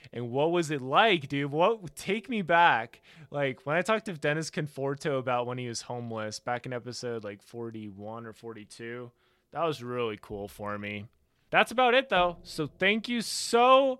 And what was it like, dude? What take me back? Like when I talked to Dennis Conforto about when he was homeless back in episode like 41 or 42, that was really cool for me. That's about it though. So, thank you so